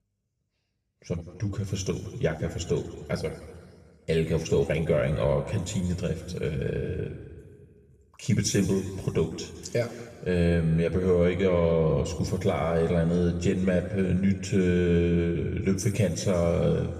som du kan forstå jeg kan forstå altså alle kan forstå rengøring og kantinedrift øh, keep it simple, produkt. Ja. Øhm, jeg behøver ikke at, at skulle forklare et eller andet genmap, nyt øh,